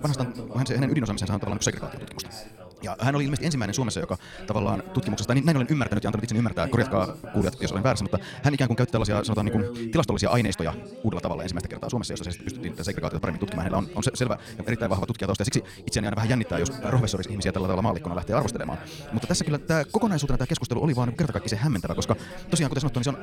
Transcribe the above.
vanhastaan, hän, se, hänen ydinosaamisensa on tavallaan niin tutkimusta Ja hän oli ilmeisesti ensimmäinen Suomessa, joka tavallaan tutkimuksesta, tai niin, näin olen ymmärtänyt ja antanut itseni ymmärtää, korjatkaa kuulijat, jos olen väärässä, mutta hän ikään kuin käytti tällaisia sanotaan niin kuin, tilastollisia aineistoja, Uudella tavalla ensimmäistä kertaa Suomessa, jossa se sitten pystyttiin tätä segregaatiota paremmin tutkimaan. Hän heillä on, on se, selvä ja erittäin vahva tutkijatausta ja siksi itseäni aina vähän jännittää, jos rohvessoris tällä tavalla maallikkona lähtee arvostelemaan. Mutta tässä kyllä tämä kokonaisuutena tämä keskustelu oli vaan niinku se hämmentävä, koska tosiaan kuten sanottu, niin se on,